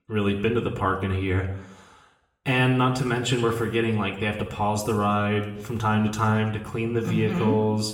really been to the park in a year. And not to mention, we're forgetting like they have to pause the ride from time to time to clean the vehicles.